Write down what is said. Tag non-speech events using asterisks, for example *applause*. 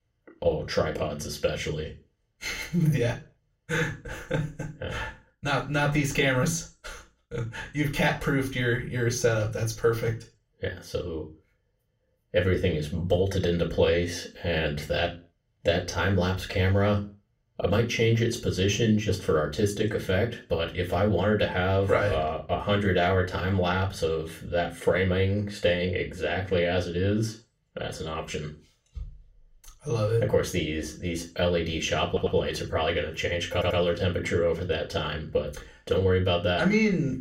oh tripods especially *laughs* yeah. *laughs* yeah not not these cameras. you've cat proofed your your setup. that's perfect, yeah, so everything is bolted into place, and that that time lapse camera i might change its position just for artistic effect but if i wanted to have right. uh, a 100 hour time lapse of that framing staying exactly as it is that's an option i love it of course these, these led shop lights are probably going to change color temperature over that time but don't worry about that i mean